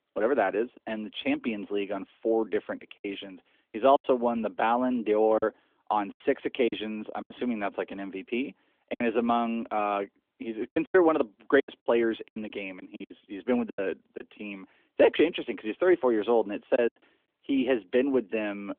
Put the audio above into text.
whatever that is, and the Champions League on four different occasions. He's also won the Ballon d'Or on six occasions. I'm assuming that's like an MVP, and is among. Uh, He's considered one of the greatest players in the game, and he's he's been with the the team. It's actually interesting because he's 34 years old, and it says he has been with them